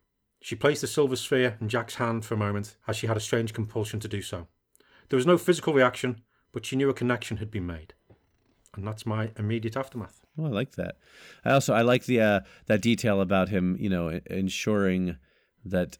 she placed the silver sphere in jack's hand for a moment as she had a strange compulsion to do so there was no physical reaction but she knew a connection had been made and that's my immediate aftermath. Oh, i like that i also i like the uh that detail about him you know I- ensuring that